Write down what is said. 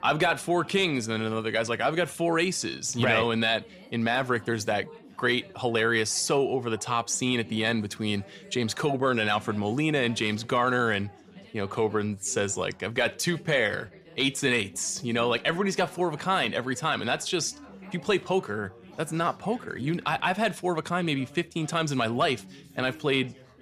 i've got four kings and then another guy's like i've got four aces you right. know and that in maverick there's that great hilarious so over the top scene at the end between james coburn and alfred molina and james garner and you know coburn says like i've got two pair eights and eights you know like everybody's got four of a kind every time and that's just if you play poker that's not poker you, I, i've had four of a kind maybe 15 times in my life and i've played